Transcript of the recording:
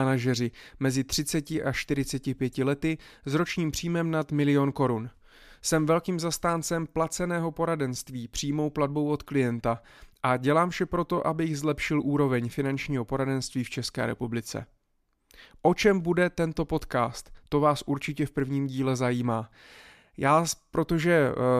mezi 30 a 45 lety s ročním příjmem nad milion korun. Jsem velkým zastáncem placeného poradenství přímou platbou od klienta a dělám vše proto, abych zlepšil úroveň finančního poradenství v České republice. O čem bude tento podcast? To vás určitě v prvním díle zajímá. Já protože